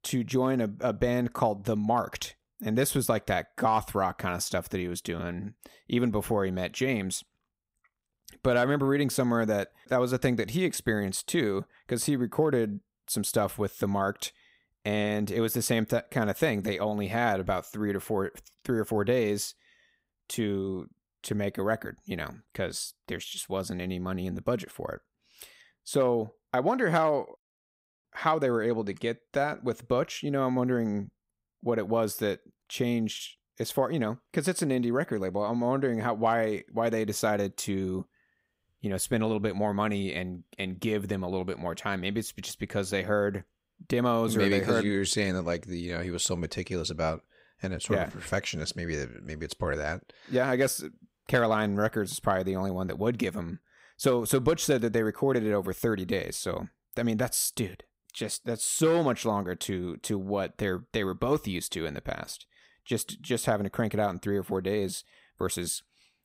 to join a, a band called the marked and this was like that goth rock kind of stuff that he was doing even before he met james but I remember reading somewhere that that was a thing that he experienced too because he recorded some stuff with The Marked and it was the same th- kind of thing they only had about 3 to 4 3 or 4 days to to make a record, you know, cuz there just wasn't any money in the budget for it. So, I wonder how how they were able to get that with Butch, you know, I'm wondering what it was that changed as far, you know, cuz it's an indie record label. I'm wondering how why why they decided to you know, spend a little bit more money and and give them a little bit more time. Maybe it's just because they heard demos, maybe or maybe because heard... you were saying that like the, you know he was so meticulous about and it's sort yeah. of perfectionist. Maybe maybe it's part of that. Yeah, I guess Caroline Records is probably the only one that would give him. So so Butch said that they recorded it over thirty days. So I mean, that's dude, just that's so much longer to to what they're they were both used to in the past. Just just having to crank it out in three or four days versus